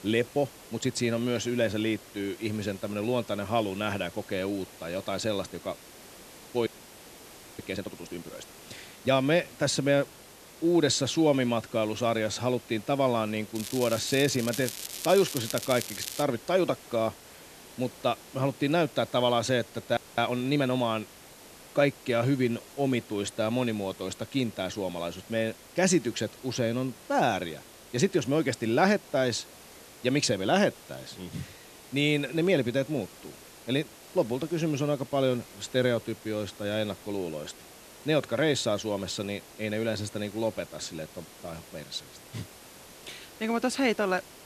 lepo, mutta sitten siinä on myös yleensä liittyy ihmisen tämmöinen luontainen halu nähdä ja kokea uutta, ja jotain sellaista, joka poikkeaa sen totutuista ympyröistä. Ja me tässä meidän uudessa Suomi-matkailusarjassa haluttiin tavallaan niin kuin tuoda se esiin, Mä Tajuusko sitä kaikkeksi, tarvit tajutakaan, mutta me haluttiin näyttää tavallaan se, että tämä on nimenomaan kaikkea hyvin omituista ja monimuotoista kiintää suomalaisuutta. Meidän käsitykset usein on vääriä. Ja sitten jos me oikeasti lähettäis, ja miksei me lähettäisi, mm-hmm. niin ne mielipiteet muuttuu. Eli lopulta kysymys on aika paljon stereotypioista ja ennakkoluuloista. Ne, jotka reissaa Suomessa, niin ei ne yleensä sitä niin kuin lopeta sille, että on ihan perseistä. niin kun mä taas heitolle